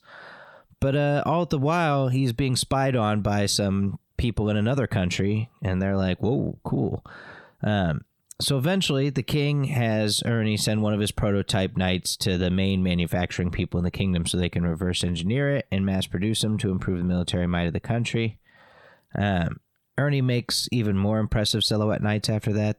But uh, all the while, he's being spied on by some. People in another country, and they're like, whoa, cool. Um, so eventually, the king has Ernie send one of his prototype knights to the main manufacturing people in the kingdom so they can reverse engineer it and mass produce them to improve the military might of the country. Um, Ernie makes even more impressive silhouette knights after that.